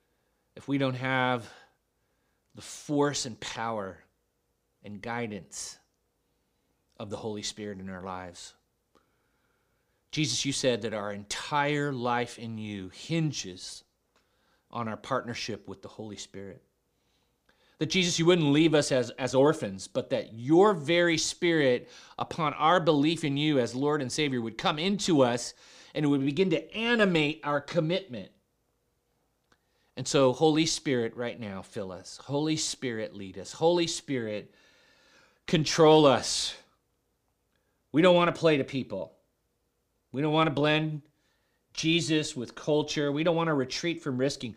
if we don't have. The force and power and guidance of the Holy Spirit in our lives. Jesus, you said that our entire life in you hinges on our partnership with the Holy Spirit. That Jesus, you wouldn't leave us as, as orphans, but that your very Spirit, upon our belief in you as Lord and Savior, would come into us and it would begin to animate our commitment. And so, Holy Spirit, right now, fill us. Holy Spirit, lead us. Holy Spirit, control us. We don't want to play to people. We don't want to blend Jesus with culture. We don't want to retreat from risking.